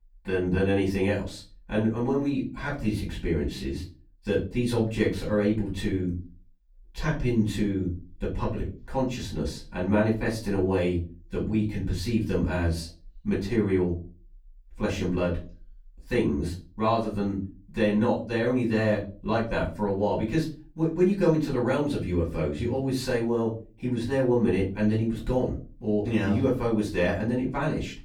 Than, than anything else and, and when we have these experiences that these objects are able to tap into the public consciousness and manifest in a way that we can perceive them as material flesh and blood things rather than they're not they're only there like that for a while because w- when you go into the realms of ufos you always say well he was there one minute and then he was gone or yeah. the ufo was there and then it vanished